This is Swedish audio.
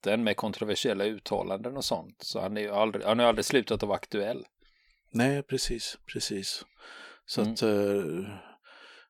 med kontroversiella uttalanden och sånt. Så han har ju aldrig, han är aldrig slutat att vara aktuell. Nej, precis, precis. Så mm. att...